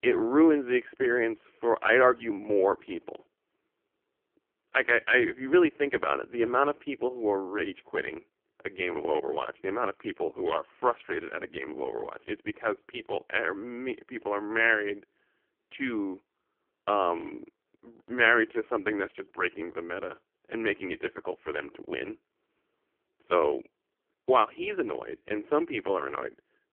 It ruins the experience for, I'd argue, more people. Like I, I, if you really think about it, the amount of people who are rage quitting a game of Overwatch, the amount of people who are frustrated at a game of Overwatch, it's because people are people are married to um, married to something that's just breaking the meta and making it difficult for them to win. So, while he's annoyed and some people are annoyed,